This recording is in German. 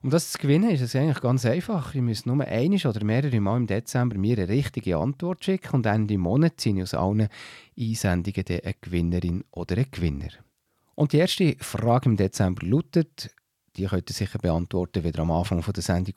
Um das zu gewinnen, ist es eigentlich ganz einfach. Ich muss nur ein oder mehrere Mal im Dezember mir eine richtige Antwort schicken und dann die ziehe sind aus allen Einsendungen eine Gewinnerin oder der Gewinner. Und die erste Frage im Dezember lautet... Ich könnte sicher beantworten, wie am Anfang der Sendung